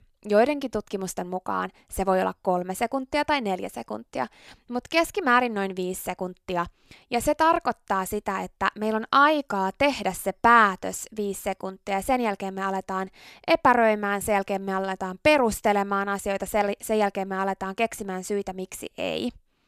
Joidenkin tutkimusten mukaan se voi olla kolme sekuntia tai neljä sekuntia, mutta keskimäärin noin viisi sekuntia. Ja se tarkoittaa sitä, että meillä on aikaa tehdä se päätös viisi sekuntia. Sen jälkeen me aletaan epäröimään, sen jälkeen me aletaan perustelemaan asioita, sen jälkeen me aletaan keksimään syitä, miksi ei.